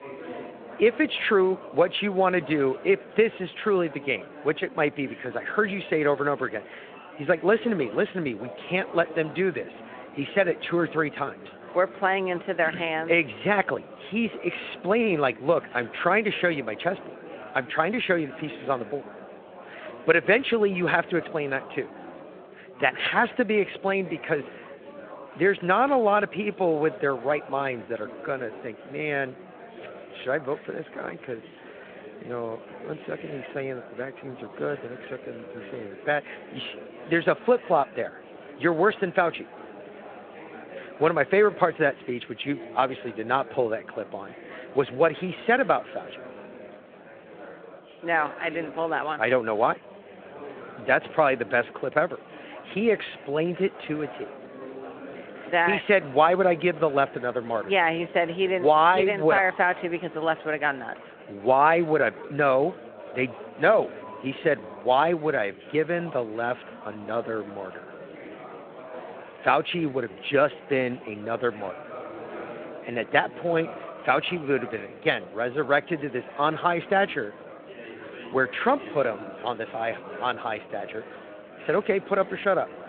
if it's true, what you want to do? If this is truly the game, which it might be, because I heard you say it over and over again. He's like, listen to me, listen to me. We can't let them do this. He said it two or three times. We're playing into their hands. exactly. He's explaining, like, look, I'm trying to show you my chessboard. I'm trying to show you the pieces on the board. But eventually you have to explain that too. That has to be explained because there's not a lot of people with their right minds that are going to think, man, should I vote for this guy? Because. You know, one second he's saying that the vaccines are good. The next second he's saying they're bad. You see, there's a flip flop there. You're worse than Fauci. One of my favorite parts of that speech, which you obviously did not pull that clip on, was what he said about Fauci. No, I didn't pull that one. I don't know why. That's probably the best clip ever. He explains it to a T. That, he said, "Why would I give the left another martyr?" Yeah, he said he didn't. Why he didn't would fire I, Fauci because the left would have gone nuts? Why would I? No, they no. He said, "Why would I have given the left another martyr?" Fauci would have just been another martyr, and at that point, Fauci would have been again resurrected to this on high stature, where Trump put him on this high on high stature, said, "Okay, put up or shut up."